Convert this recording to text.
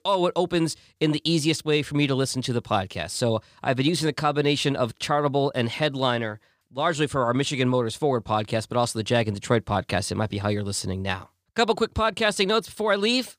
Oh, it opens in the easiest way for me to listen to the podcast. So I've been using the combination of Chartable and Headliner, largely for our Michigan Motors Forward podcast, but also the Jag in Detroit podcast. It might be how you're listening now. A couple quick podcasting notes before I leave.